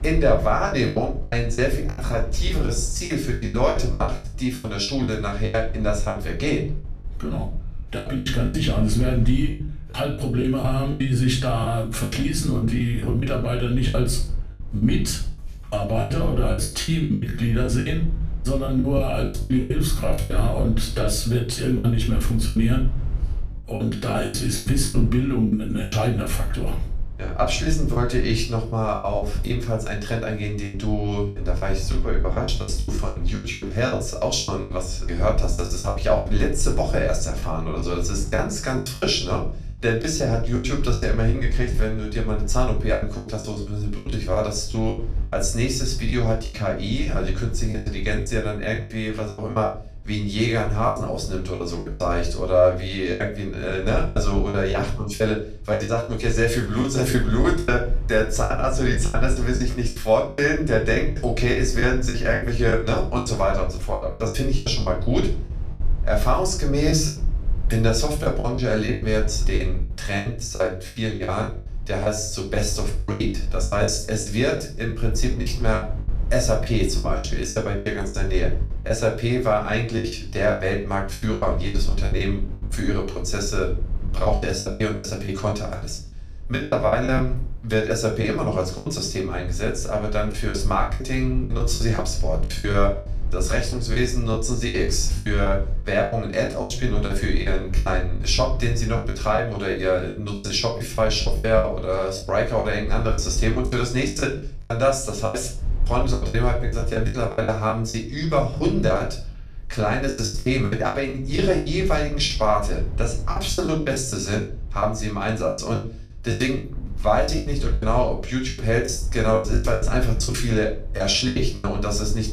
in der Wahrnehmung ein sehr viel attraktiveres Ziel für die Leute macht, die von der Schule nachher in das Handwerk gehen. Genau, da bin ich ganz sicher. Und es werden die halt Probleme haben, die sich da verschließen und die ihre Mitarbeiter nicht als Mitarbeiter oder als Teammitglieder sehen. Sondern nur als billige Hilfskraft, ja. Und das wird irgendwann nicht mehr funktionieren. Und da ist, ist Wissen und Bildung ein entscheidender Faktor. Ja, abschließend wollte ich nochmal auf ebenfalls einen Trend eingehen, den du, da war ich super überrascht, dass du von YouTube Health auch schon was gehört hast. Das habe ich auch letzte Woche erst erfahren oder so. Das ist ganz, ganz frisch, ne? Denn bisher hat YouTube das ja immer hingekriegt, wenn du dir mal eine zahn angeguckt hast, wo es ein bisschen blutig war, dass du. Als nächstes Video hat die KI, also die künstliche Intelligenz, die ja dann irgendwie, was auch immer, wie ein Jäger einen Hasen ausnimmt oder so gezeigt oder wie irgendwie, äh, ne, also oder Yacht und Fälle, weil die sagten, okay, sehr viel Blut, sehr viel Blut. Äh, der Zahnarzt oder die Zahnärztin will sich nicht fortbilden, der denkt, okay, es werden sich irgendwelche, ne, und so weiter und so fort. Aber das finde ich ja schon mal gut. Erfahrungsgemäß in der Softwarebranche erleben wir jetzt den Trend seit vielen Jahren, der heißt so Best of Breed. Das heißt, es wird im Prinzip nicht mehr SAP zum Beispiel, ist ja bei dir ganz in der Nähe. SAP war eigentlich der Weltmarktführer und jedes Unternehmen für ihre Prozesse brauchte SAP und SAP konnte alles. Mittlerweile wird SAP immer noch als Grundsystem eingesetzt, aber dann fürs Marketing nutzen sie Hubspot. Für das Rechnungswesen nutzen sie X. Für Werbung in Ad ausspielen oder für ihren kleinen Shop, den sie noch betreiben. Oder ihr, nutzen sie Shopify, Shopware oder Spryker oder irgendein anderes System. Und für das nächste dann das. Das heißt, ein Unternehmer hat mir gesagt, ja mittlerweile haben sie über 100 kleine Systeme. Aber in ihrer jeweiligen Sparte das absolut Beste sind, haben sie im Einsatz. Und deswegen weiß ich nicht genau, ob YouTube genau das ist, weil das einfach zu viele... Erschlägt, ne. Und das ist nicht